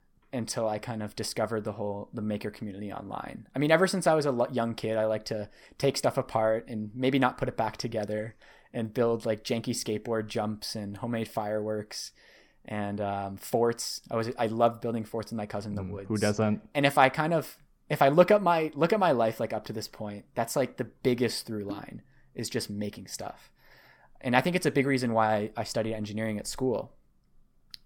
until i kind of discovered the whole the maker community online i mean ever since i was a lo- young kid i like to take stuff apart and maybe not put it back together and build like janky skateboard jumps and homemade fireworks and um, forts. I was I love building forts in my cousin in the mm, woods. Who doesn't? And if I kind of if I look up my look at my life like up to this point, that's like the biggest through line is just making stuff. And I think it's a big reason why I studied engineering at school.